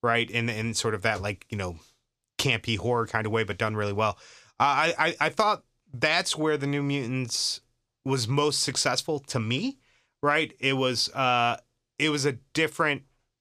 right in, in sort of that like you know campy horror kind of way but done really well uh, I, I i thought that's where the New Mutants was most successful to me, right? It was uh it was a different